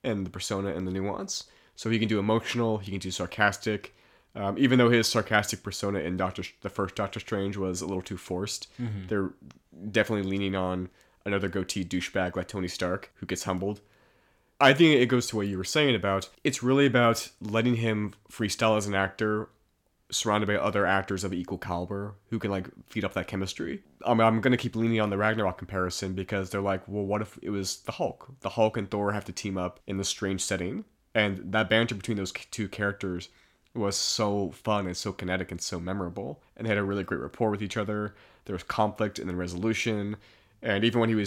and the persona and the nuance so he can do emotional, he can do sarcastic. Um, even though his sarcastic persona in Doctor, the first Doctor Strange was a little too forced. Mm-hmm. They're definitely leaning on another goatee douchebag like Tony Stark who gets humbled. I think it goes to what you were saying about it's really about letting him freestyle as an actor, surrounded by other actors of equal caliber who can like feed up that chemistry. I mean, I'm going to keep leaning on the Ragnarok comparison because they're like, well, what if it was the Hulk? The Hulk and Thor have to team up in the Strange setting. And that banter between those two characters was so fun and so kinetic and so memorable. And they had a really great rapport with each other. There was conflict and then resolution. And even when he